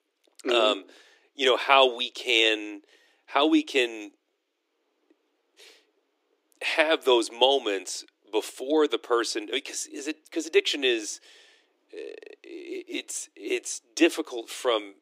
um you know how we can how we can have those moments before the person because is it because addiction is it's it's difficult from